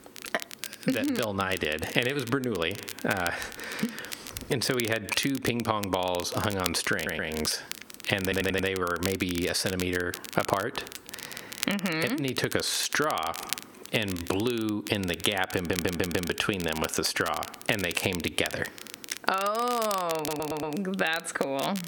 that bill nye did and it was bernoulli uh, and so he had two ping pong balls hung on strings, and they were maybe a centimeter apart. Mm-hmm. It, and he took a straw, and blew in the gap in between them with the straw, and they came together. Oh, that's cool.